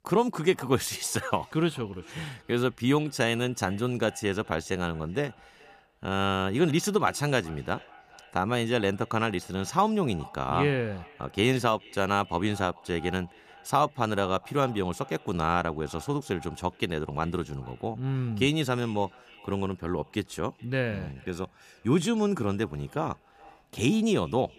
그럼 그게 그걸 수 있어요. 그렇죠, 그렇죠. 그래서 비용 차이는 잔존 가치에서 발생하는 건데, 아 어, 이건 리스도 마찬가지입니다. 다만 이제 렌터카나 리스트는 사업용이니까 예. 개인사업자나 법인사업자에게는 사업하느라가 필요한 비용을 썼겠구나라고 해서 소득세를 좀 적게 내도록 만들어주는 거고 음. 개인이 사면 뭐 그런 거는 별로 없겠죠. 네. 음 그래서 요즘은 그런데 보니까 개인이어도